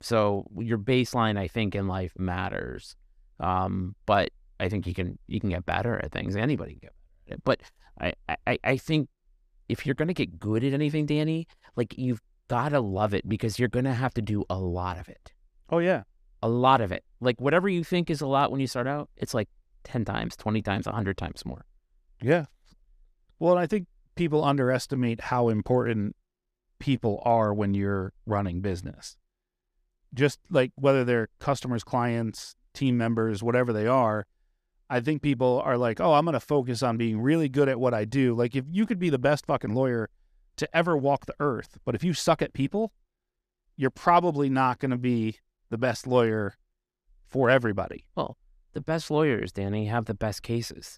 So your baseline, I think, in life matters. Um, but I think you can you can get better at things. Anybody can get better at it. But I, I, I think if you're gonna get good at anything, Danny, like you've gotta love it because you're gonna have to do a lot of it. Oh yeah. A lot of it. Like whatever you think is a lot when you start out, it's like 10 times, 20 times, 100 times more. Yeah. Well, I think people underestimate how important people are when you're running business. Just like whether they're customers, clients, team members, whatever they are, I think people are like, oh, I'm going to focus on being really good at what I do. Like if you could be the best fucking lawyer to ever walk the earth, but if you suck at people, you're probably not going to be the best lawyer for everybody. Well, the best lawyers, Danny, have the best cases.